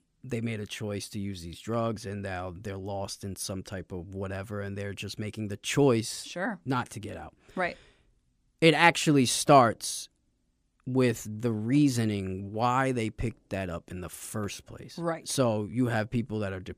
they made a choice to use these drugs and now they're lost in some type of whatever and they're just making the choice sure. not to get out. Right. It actually starts with the reasoning why they picked that up in the first place. Right. So you have people that are